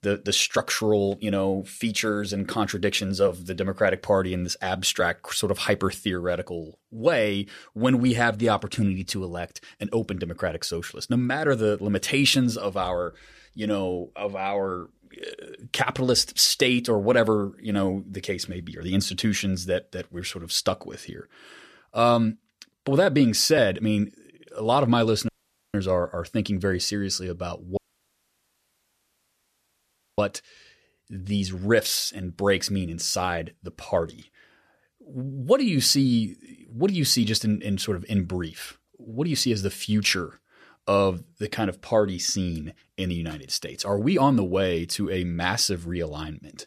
the, the structural, you know, features and contradictions of the Democratic Party in this abstract sort of hyper-theoretical way when we have the opportunity to elect an open democratic socialist. No matter the limitations of our you know, of our uh, capitalist state or whatever, you know, the case may be, or the institutions that, that we're sort of stuck with here. Um, but with that being said, i mean, a lot of my listeners are, are thinking very seriously about what these rifts and breaks mean inside the party. what do you see? what do you see just in, in sort of in brief? what do you see as the future? Of the kind of party scene in the United States? Are we on the way to a massive realignment?